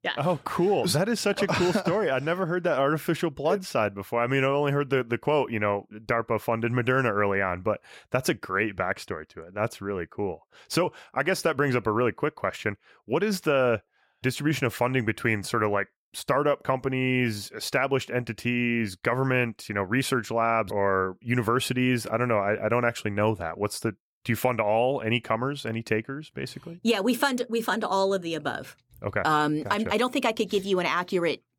Oh, cool. That is such a cool story. I'd never heard that artificial blood side before. I mean, I only heard the the quote, you know, DARPA funded Moderna early on, but that's a great backstory to it. That's really cool. So I guess that brings up a really quick question. What is the distribution of funding between sort of like startup companies, established entities, government, you know, research labs or universities? I don't know. I, I don't actually know that. What's the do you fund all any comers, any takers, basically? Yeah, we fund we fund all of the above. Okay. Um, gotcha. I don't think I could give you an accurate